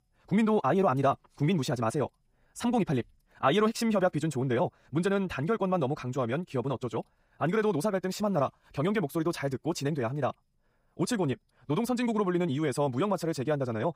국민도 아이에로 압니다. 국민 무시하지 마세요. 3028님, 아이에로 핵심 협약 비준 좋은데요. 문제는 단결권만 너무 강조하면 기업은 어쩌죠? 안 그래도 노사 갈등 심한 나라. 경영계 목소리도 잘 듣고 진행돼야 합니다. 5795님, 노동선진국으로 불리는 이유에서 무역마찰을 제기한다잖아요.